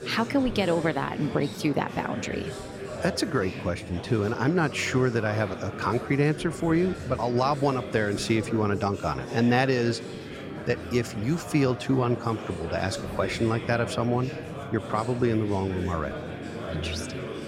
How can we get over that and break through that boundary? That's a great question, too. And I'm not sure that I have a concrete answer for you, but I'll lob one up there and see if you want to dunk on it. And that is that if you feel too uncomfortable to ask a question like that of someone, you're probably in the wrong room already. Interesting.